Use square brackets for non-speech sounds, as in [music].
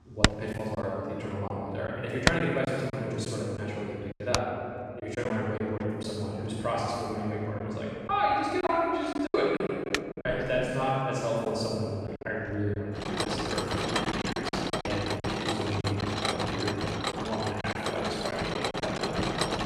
what the pitfalls are and what the internal monologues are. And if you're trying to get advice from someone who just sort of naturally picked it up, if you're trying to learn wakeboarding from someone whose process for learning wakeboarding was like, oh, you just get on and you just do it, right? right. That's not [laughs] as helpful as someone who was like, I really wanted to do this for three years. And it was only you know year one and a half that I was finally able to get up. And